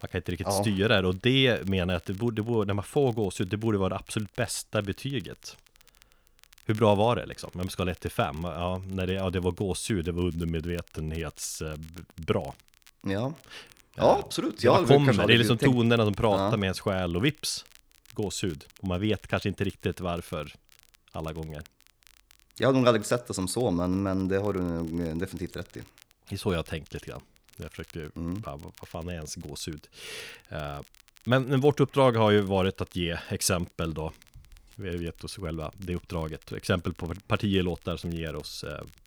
kan inte riktigt ja. styra det Och det menar jag att det borde, det borde När man får gåshud, det borde vara det absolut bästa betyget Hur bra var det liksom? Man ska ha 1-5 Ja, det var gåsud Det var undermedvetenhets bra. Ja, ja. ja absolut ja, kommer, det, det är liksom tänkt. tonerna som pratar ja. med ens själ och vips gåsud Och man vet kanske inte riktigt varför Alla gånger Jag har nog aldrig sett det som så men, men det har du definitivt rätt i Det är så jag har tänkt lite grann jag försökte, mm. vad fan är ens gåshud? Uh, men, men vårt uppdrag har ju varit att ge exempel då. Vi vet ju oss själva det uppdraget, exempel på partier låtar som ger oss